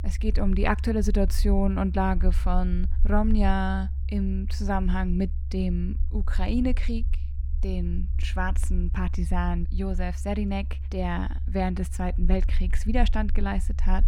Es geht um die aktuelle Situation und Lage von Romnia im Zusammenhang mit dem Ukraine-Krieg den schwarzen Partisan Josef serinek der während des Zweiten Weltkriegs Widerstand geleistet